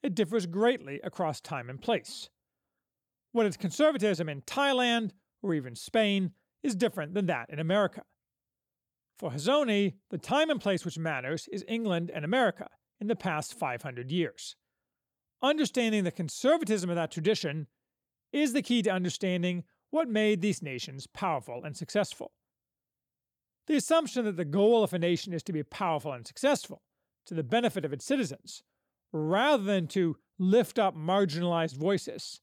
it differs greatly across time and place. What is conservatism in Thailand or even Spain is different than that in America. For Hazoni, the time and place which matters is England and America in the past 500 years. Understanding the conservatism of that tradition is the key to understanding what made these nations powerful and successful. The assumption that the goal of a nation is to be powerful and successful to the benefit of its citizens, rather than to lift up marginalized voices